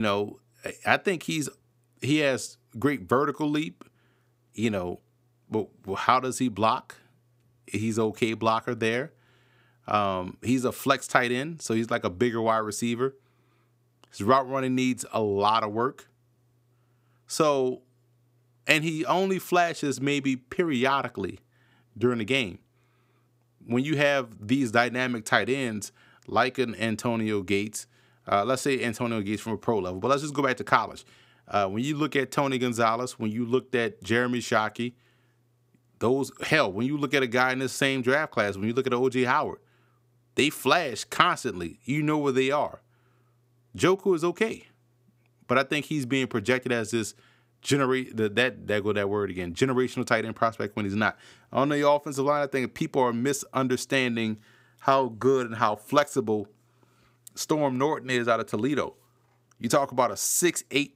know, I think he's. He has great vertical leap. You know, but how does he block? He's okay blocker there. Um, he's a flex tight end, so he's like a bigger wide receiver. His route running needs a lot of work. So, and he only flashes maybe periodically during the game. When you have these dynamic tight ends, like an Antonio Gates, uh, let's say Antonio Gates from a pro level, but let's just go back to college. Uh, when you look at Tony Gonzalez, when you looked at Jeremy Shockey, those, hell, when you look at a guy in this same draft class, when you look at O.J. Howard, they flash constantly you know where they are joku is okay but i think he's being projected as this the genera- that that go that word again generational tight end prospect when he's not on the offensive line i think people are misunderstanding how good and how flexible storm norton is out of toledo you talk about a 6'8